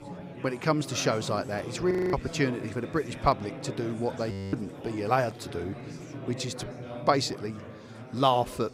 when it comes to shows like that, it's really opportunity for the British public to do what they shouldn't be allowed to do, which is to basically laugh at